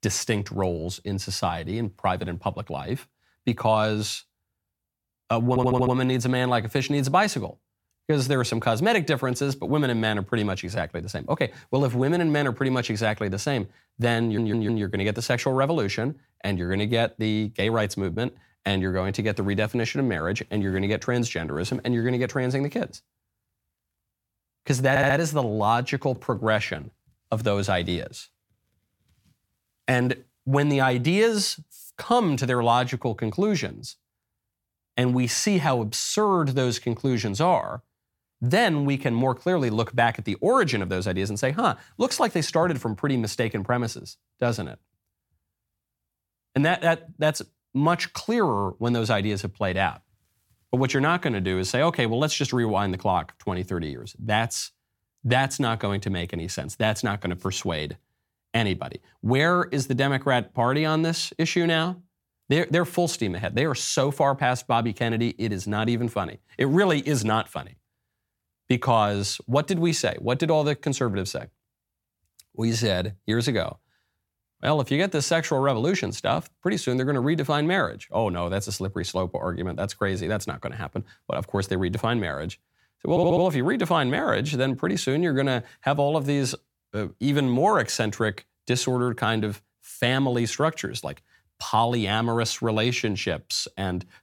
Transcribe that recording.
distinct roles in society in private and public life because a woman needs a man like a fish needs a bicycle because there are some cosmetic differences but women and men are pretty much exactly the same okay well if women and men are pretty much exactly the same then you're going to get the sexual revolution and you're going to get the gay rights movement and you're going to get the redefinition of marriage and you're going to get transgenderism and you're going to get transing the kids because that is the logical progression of those ideas and when the ideas come to their logical conclusions and we see how absurd those conclusions are, then we can more clearly look back at the origin of those ideas and say, huh, looks like they started from pretty mistaken premises, doesn't it? And that, that, that's much clearer when those ideas have played out. But what you're not going to do is say, okay, well, let's just rewind the clock 20, 30 years. That's, that's not going to make any sense. That's not going to persuade. Anybody? Where is the Democrat Party on this issue now? They're, they're full steam ahead. They are so far past Bobby Kennedy it is not even funny. It really is not funny, because what did we say? What did all the conservatives say? We said years ago, well, if you get this sexual revolution stuff, pretty soon they're going to redefine marriage. Oh no, that's a slippery slope argument. That's crazy. That's not going to happen. But of course they redefine marriage. So well, if you redefine marriage, then pretty soon you're going to have all of these uh, even more eccentric disordered kind of family structures like polyamorous relationships and